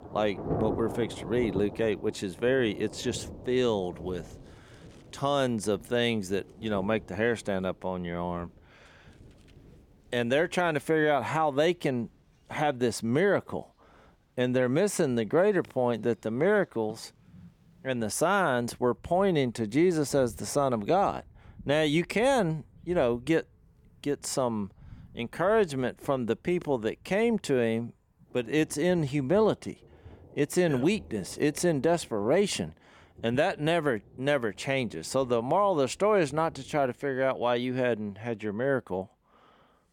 like what we're fixed to read, Luke 8, which is very it's just filled with tons of things that you know make the hair stand up on your arm and they're trying to figure out how they can have this miracle and they're missing the greater point that the miracles and the signs were pointing to Jesus as the son of god now you can you know get get some encouragement from the people that came to him but it's in humility it's in yeah. weakness it's in desperation and that never, never changes. So the moral of the story is not to try to figure out why you hadn't had your miracle.